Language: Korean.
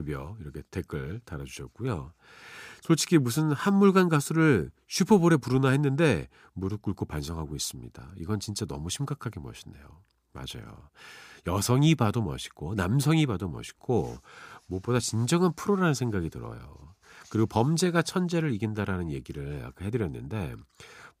이렇게 댓글 달아주셨고요. 솔직히 무슨 한물간 가수를 슈퍼볼에 부르나 했는데 무릎 꿇고 반성하고 있습니다. 이건 진짜 너무 심각하게 멋있네요. 맞아요. 여성이 봐도 멋있고 남성이 봐도 멋있고 무엇보다 진정한 프로라는 생각이 들어요. 그리고 범죄가 천재를 이긴다라는 얘기를 아까 해드렸는데